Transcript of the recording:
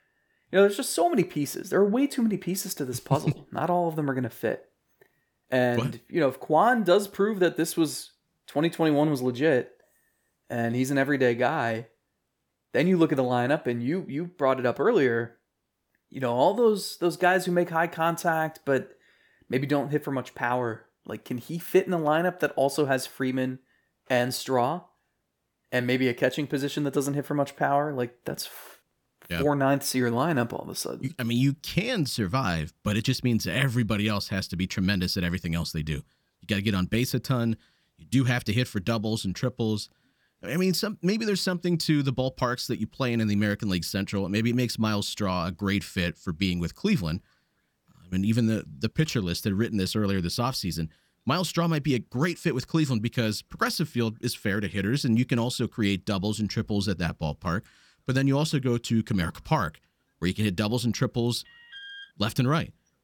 you know, there's just so many pieces. There are way too many pieces to this puzzle. Not all of them are going to fit. And what? you know, if Kwan does prove that this was twenty twenty one was legit and he's an everyday guy then you look at the lineup and you you brought it up earlier you know all those those guys who make high contact but maybe don't hit for much power like can he fit in a lineup that also has freeman and straw and maybe a catching position that doesn't hit for much power like that's f- yeah. four ninths of your lineup all of a sudden i mean you can survive but it just means everybody else has to be tremendous at everything else they do you got to get on base a ton you do have to hit for doubles and triples I mean, some, maybe there's something to the ballparks that you play in in the American League Central. Maybe it makes Miles Straw a great fit for being with Cleveland. I mean, even the the pitcher list had written this earlier this offseason. Miles Straw might be a great fit with Cleveland because progressive field is fair to hitters, and you can also create doubles and triples at that ballpark. But then you also go to Comerica Park, where you can hit doubles and triples left and right.